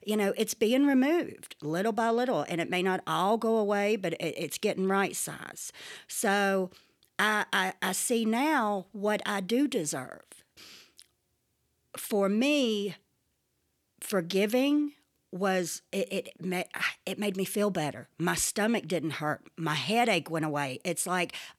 you know, it's being removed little by little, and it may not all go away, but it, it's getting right size. So I, I I see now what I do deserve. For me, forgiving. Was it, it? It made me feel better. My stomach didn't hurt. My headache went away. It's like